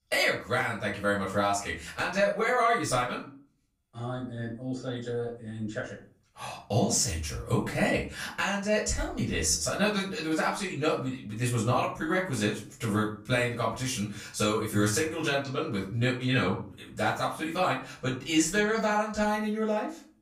you're grand. Thank you very much for asking. And uh, where are you, Simon? I'm in alsager in Cheshire. All Sager, okay. And uh, tell me this. So, no, there, there was absolutely no, this was not a prerequisite to playing the competition. So if you're a single gentleman with no, you know, that's absolutely fine. But is there a Valentine in your life?